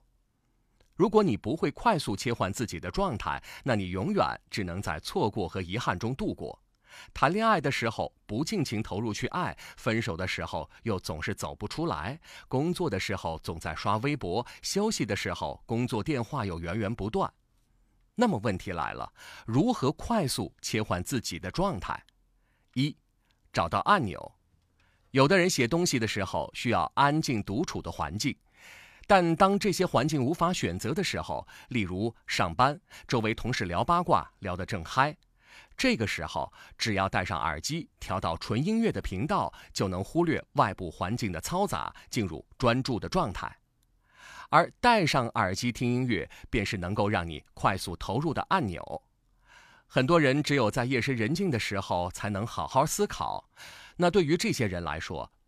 如果你不会快速切换自己的状态，那你永远只能在错过和遗憾中度过。谈恋爱的时候不尽情投入去爱，分手的时候又总是走不出来；工作的时候总在刷微博，休息的时候工作电话又源源不断。那么问题来了，如何快速切换自己的状态？一，找到按钮。有的人写东西的时候需要安静独处的环境。但当这些环境无法选择的时候，例如上班，周围同事聊八卦聊得正嗨，这个时候只要戴上耳机，调到纯音乐的频道，就能忽略外部环境的嘈杂，进入专注的状态。而戴上耳机听音乐，便是能够让你快速投入的按钮。很多人只有在夜深人静的时候才能好好思考，那对于这些人来说，